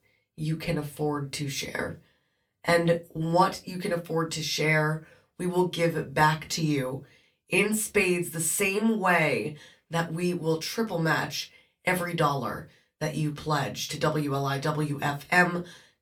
you can afford to share, and what you can afford to share, we will give back to you in spades. The same way that we will triple match every dollar that you pledge to WLIWFM.